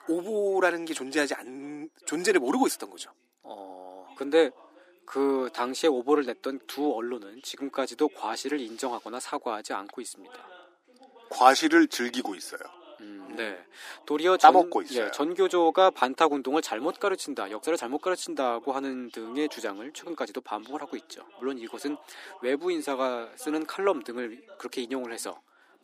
오보라는 게 존재하지 않 존재를 모르고 있었던 거죠 어~ 근데 그 당시에 오보를 냈던 두 언론은 지금까지도 과실을 인정하거나 사과하지 않고 있습니다 과실을 즐기고 있어요. 음, 네. 음. 도리어 전교조가 네, 반탁 운동을 잘못 가르친다, 역사를 잘못 가르친다고 하는 등의 주장을 최근까지도 반복을 하고 있죠. 물론 이것은 외부 인사가 쓰는 칼럼 등을 그렇게 인용을 해서